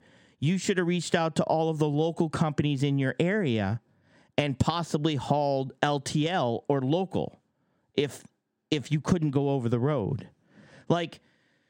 you should have reached out to all of the local companies in your area and possibly hauled ltl or local if, if you couldn't go over the road, like,